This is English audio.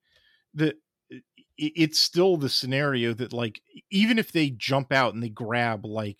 the. It's still the scenario that like, even if they jump out and they grab,